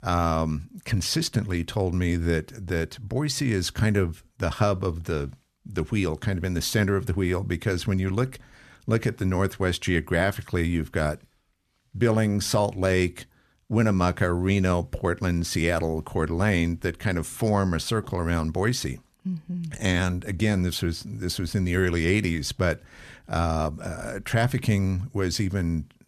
um, consistently told me that, that Boise is kind of the hub of the, the wheel, kind of in the center of the wheel, because when you look look at the northwest geographically you've got billings salt lake winnemucca reno portland seattle coeur d'alene that kind of form a circle around boise mm-hmm. and again this was, this was in the early 80s but uh, uh, trafficking was even